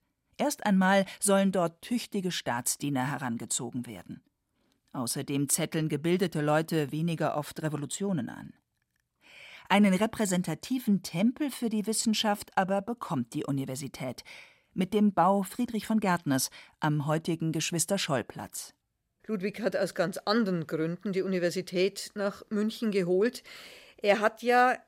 Erst einmal sollen dort tüchtige Staatsdiener herangezogen werden. Außerdem zetteln gebildete Leute weniger oft Revolutionen an. Einen repräsentativen Tempel für die Wissenschaft aber bekommt die Universität mit dem Bau Friedrich von Gärtners am heutigen Geschwister Schollplatz. Ludwig hat aus ganz anderen Gründen die Universität nach München geholt. Er hat ja